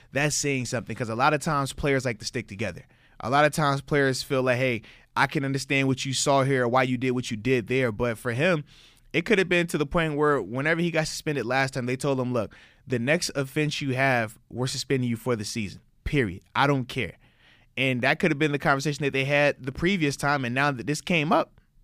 that's saying something. Because a lot of times players like to stick together. A lot of times players feel like hey. I can understand what you saw here why you did what you did there, but for him, it could have been to the point where whenever he got suspended last time, they told him, "Look, the next offense you have, we're suspending you for the season. Period. I don't care." And that could have been the conversation that they had the previous time and now that this came up,